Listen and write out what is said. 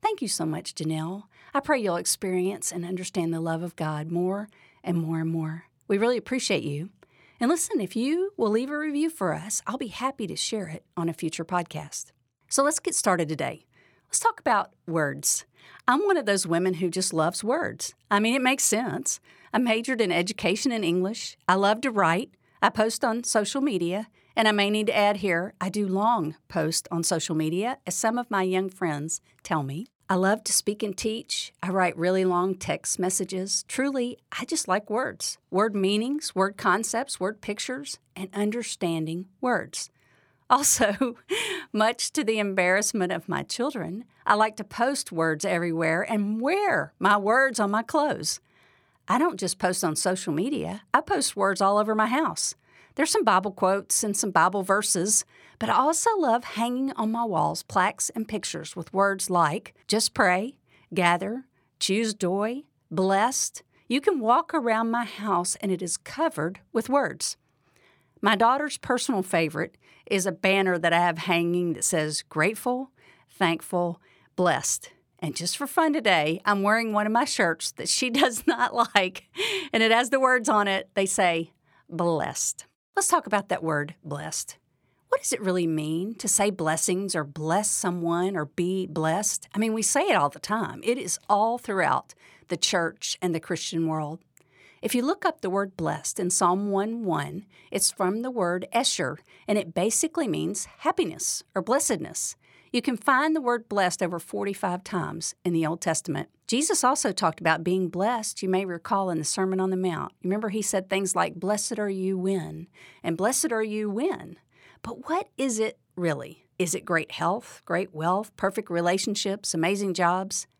Thank you so much, Janelle. I pray you'll experience and understand the love of God more and more and more. We really appreciate you. And listen, if you will leave a review for us, I'll be happy to share it on a future podcast. So let's get started today. Let's talk about words. I'm one of those women who just loves words. I mean, it makes sense. I majored in education and English, I love to write. I post on social media, and I may need to add here, I do long posts on social media, as some of my young friends tell me. I love to speak and teach. I write really long text messages. Truly, I just like words word meanings, word concepts, word pictures, and understanding words. Also, much to the embarrassment of my children, I like to post words everywhere and wear my words on my clothes. I don't just post on social media. I post words all over my house. There's some Bible quotes and some Bible verses, but I also love hanging on my walls plaques and pictures with words like just pray, gather, choose joy, blessed. You can walk around my house and it is covered with words. My daughter's personal favorite is a banner that I have hanging that says grateful, thankful, blessed and just for fun today i'm wearing one of my shirts that she does not like and it has the words on it they say blessed let's talk about that word blessed what does it really mean to say blessings or bless someone or be blessed i mean we say it all the time it is all throughout the church and the christian world if you look up the word blessed in psalm 1.1 it's from the word esher and it basically means happiness or blessedness you can find the word blessed over 45 times in the Old Testament. Jesus also talked about being blessed, you may recall, in the Sermon on the Mount. Remember, he said things like, Blessed are you when, and blessed are you when. But what is it really? Is it great health, great wealth, perfect relationships, amazing jobs,